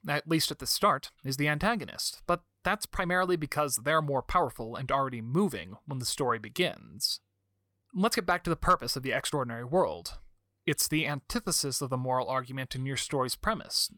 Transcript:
at least at the start, is the antagonist, but that's primarily because they're more powerful and already moving when the story begins. Let's get back to the purpose of The Extraordinary World. It's the antithesis of the moral argument in your story's premise,